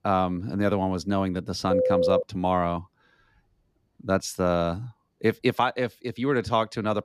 um, and the other one was knowing that the sun comes up tomorrow. That's the if if I if if you were to talk to